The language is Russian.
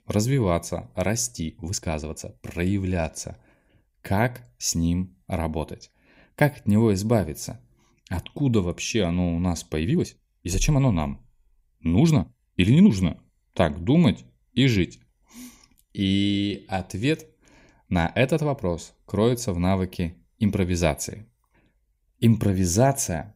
развиваться, расти, высказываться, проявляться. Как с ним работать? Как от него избавиться? Откуда вообще оно у нас появилось? И зачем оно нам? Нужно или не нужно так думать и жить. И ответ на этот вопрос кроется в навыке импровизации. Импровизация